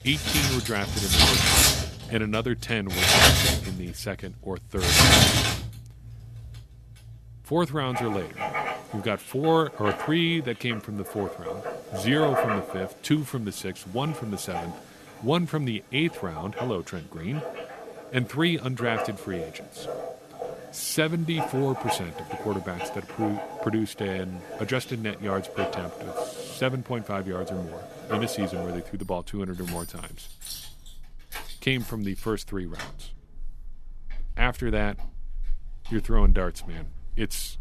18 were drafted in the first round. And another 10 were drafted in the second or third rounds. Fourth rounds or later, you've got four or three that came from the fourth round, zero from the fifth, two from the sixth, one from the seventh, one from the eighth round. Hello, Trent Green. And three undrafted free agents. 74% of the quarterbacks that produced an adjusted net yards per attempt of 7.5 yards or more in a season where they threw the ball 200 or more times came from the first 3 rounds. After that, you're throwing darts, man. It's